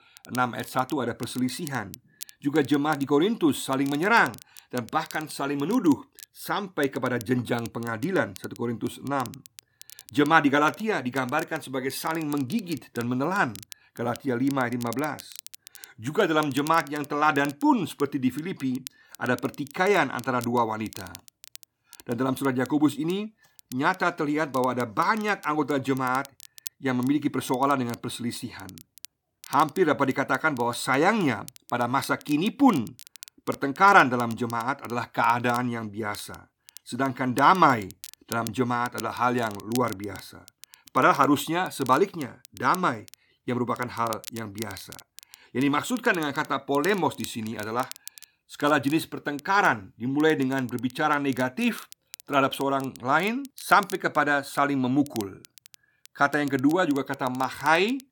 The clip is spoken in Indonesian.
6 ayat 1 ada perselisihan Juga jemaat di Korintus saling menyerang Dan bahkan saling menuduh Sampai kepada jenjang pengadilan 1 Korintus 6 Jemaah di Galatia digambarkan sebagai saling menggigit dan menelan Galatia 5 15 Juga dalam jemaat yang teladan pun seperti di Filipi Ada pertikaian antara dua wanita Dan dalam surat Yakobus ini Nyata terlihat bahwa ada banyak anggota jemaat Yang memiliki persoalan dengan perselisihan Hampir dapat dikatakan bahwa sayangnya Pada masa kini pun Pertengkaran dalam jemaat adalah keadaan yang biasa Sedangkan damai dalam jemaat adalah hal yang luar biasa Padahal harusnya sebaliknya Damai yang merupakan hal yang biasa Yang dimaksudkan dengan kata polemos di sini adalah Segala jenis pertengkaran dimulai dengan berbicara negatif Terhadap seorang lain sampai kepada saling memukul Kata yang kedua juga kata mahai